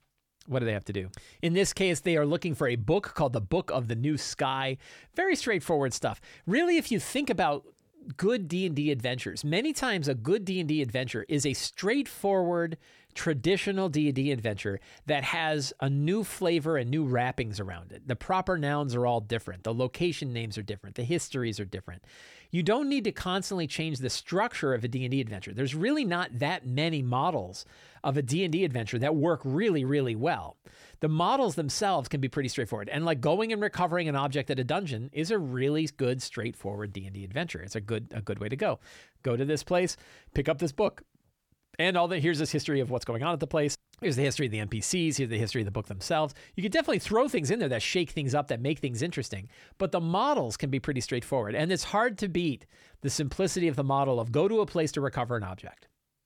What do they have to do? In this case, they are looking for a book called The Book of the New Sky. Very straightforward stuff. Really, if you think about good d&d adventures many times a good d&d adventure is a straightforward traditional D&D adventure that has a new flavor and new wrappings around it. The proper nouns are all different, the location names are different, the histories are different. You don't need to constantly change the structure of a D&D adventure. There's really not that many models of a D&D adventure that work really really well. The models themselves can be pretty straightforward. And like going and recovering an object at a dungeon is a really good straightforward D&D adventure. It's a good a good way to go. Go to this place, pick up this book, and all the, here's this history of what's going on at the place, here's the history of the NPCs, here's the history of the book themselves. You can definitely throw things in there that shake things up, that make things interesting, but the models can be pretty straightforward. And it's hard to beat the simplicity of the model of go to a place to recover an object.